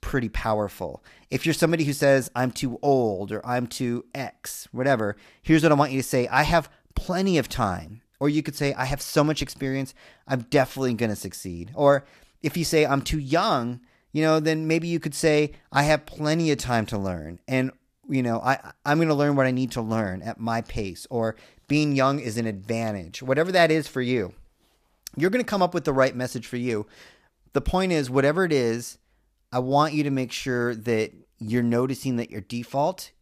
pretty powerful. If you're somebody who says I'm too old or I'm too X, whatever. Here's what I want you to say. I have plenty of time or you could say I have so much experience. I'm definitely going to succeed. Or if you say I'm too young, you know, then maybe you could say I have plenty of time to learn and you know, I, I'm gonna learn what I need to learn at my pace, or being young is an advantage, whatever that is for you. You're gonna come up with the right message for you. The point is, whatever it is, I want you to make sure that you're noticing that your default